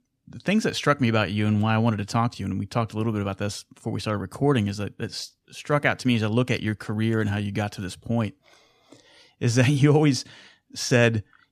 the things that struck me about you, and why I wanted to talk to you, and we talked a little bit about this before we started recording, is that this struck out to me as I look at your career and how you got to this point is that you always said